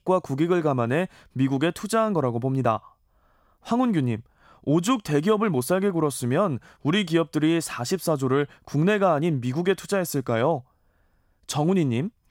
국익을 감안해 미국에 투자한 거라고 봅니다. 황운규님, 오죽 대기업을 못살게 굴었으면 우리 기업들이 44조를 국내가 아닌 미국에 투자했을까요? 정훈이님